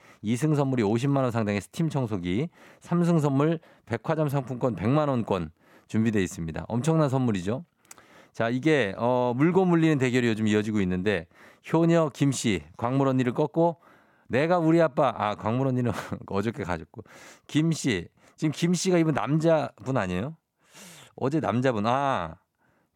2승 선물이 50만원 상당의 스팀 청소기. 3승 선물, 백화점 상품권 100만원 권 준비되어 있습니다. 엄청난 선물이죠. 자, 이게, 어, 물고 물리는 대결이 요즘 이어지고 있는데, 효녀 김씨, 광물 언니를 꺾고, 내가 우리 아빠, 아, 광물 언니는 어저께 가졌고, 김씨, 지금 김씨가 이번 남자분 아니에요? 어제 남자분, 아,